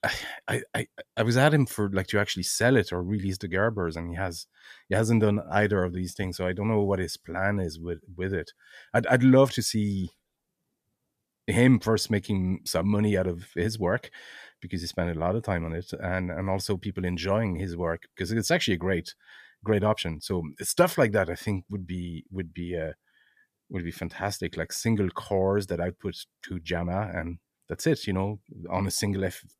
i i i was at him for like to actually sell it or release the garbers and he has he hasn't done either of these things so i don't know what his plan is with with it I'd, I'd love to see him first making some money out of his work because he spent a lot of time on it and and also people enjoying his work because it's actually a great great option so stuff like that i think would be would be a uh, would be fantastic like single cores that i put to jama and that's it you know on a single